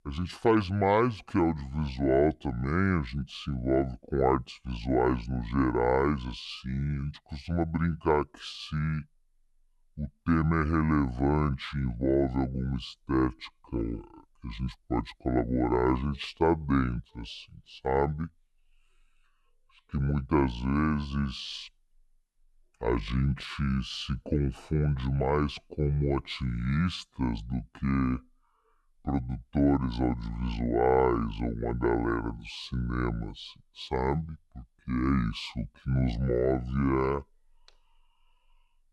a gente faz mais do que audiovisual também a gente se envolve com artes visuais nos gerais assim A gente costuma brincar que se o tema é relevante envolve alguma estética que a gente pode colaborar a gente está dentro assim sabe? Que muitas vezes a gente se confunde mais como ativistas do que produtores audiovisuais ou uma galera do cinema, sabe? Porque é isso. O que nos move é,